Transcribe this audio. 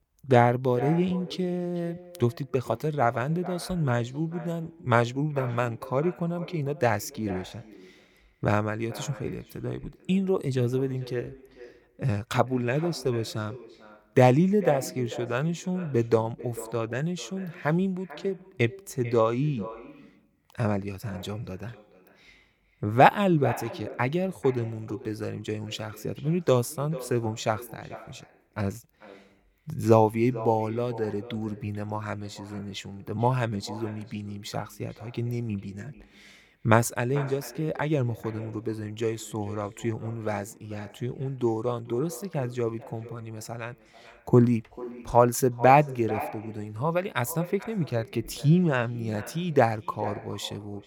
درباره اینکه دفتید به خاطر روند داستان مجبور بودن مجبور بودن من کاری کنم که اینا دستگیر بشن و عملیاتشون خیلی ابتدایی بود این رو اجازه بدیم که قبول نداشته باشم دلیل دستگیر شدنشون به دام افتادنشون همین بود که ابتدایی عملیات انجام دادن و البته که اگر خودمون رو بذاریم جای اون شخصیت ببینید داستان سوم شخص تعریف میشه از زاویه بالا داره دوربین ما همه چیز رو نشون میده ما همه چیز رو میبینیم شخصیت ها که نمیبینن مسئله اینجاست که اگر ما خودمون رو بذاریم جای سهراب توی اون وضعیت توی اون دوران درسته که از جاوید کمپانی مثلا کلی پالس بد گرفته بود و اینها ولی اصلا فکر نمیکرد که تیم امنیتی در کار باشه و